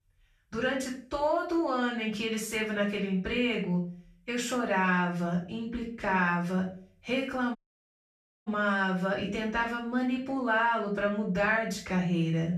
Durante todo o ano em que ele esteve naquele emprego, eu chorava, implicava, reclamava e tentava manipulá-lo para mudar de carreira.